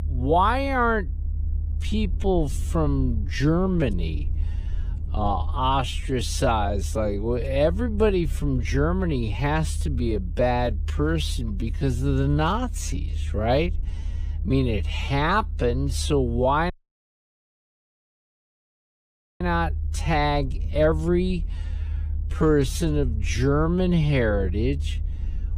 why aren't people from germany uh, ostracized like everybody from Germany has to be a bad person because of the Nazis, right? I mean it happened, so why not tag every person of German heritage